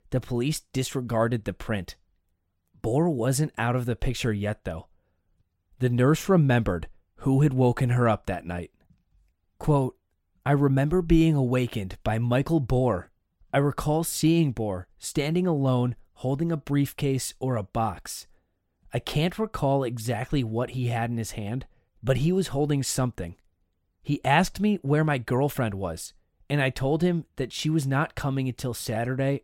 the police disregarded the print. Bohr wasn't out of the picture yet, though. The nurse remembered. Who had woken her up that night? Quote, I remember being awakened by Michael Bohr. I recall seeing Bohr standing alone holding a briefcase or a box. I can't recall exactly what he had in his hand, but he was holding something. He asked me where my girlfriend was, and I told him that she was not coming until Saturday